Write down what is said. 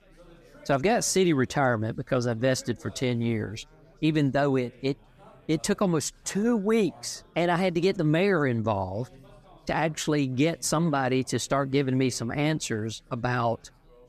so I've got city retirement because I vested for 10 years, even though it it. It took almost 2 weeks and I had to get the mayor involved to actually get somebody to start giving me some answers about